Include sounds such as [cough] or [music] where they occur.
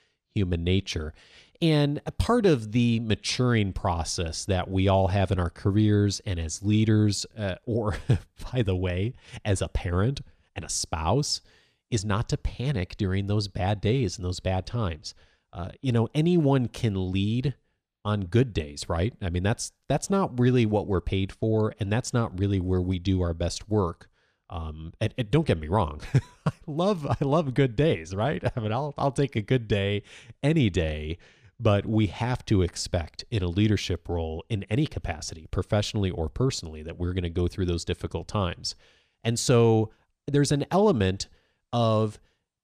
human nature. And a part of the maturing process that we all have in our careers and as leaders, uh, or [laughs] by the way, as a parent and a spouse is not to panic during those bad days and those bad times uh, you know anyone can lead on good days right i mean that's that's not really what we're paid for and that's not really where we do our best work um, and, and don't get me wrong [laughs] i love i love good days right i mean I'll, I'll take a good day any day but we have to expect in a leadership role in any capacity professionally or personally that we're going to go through those difficult times and so there's an element of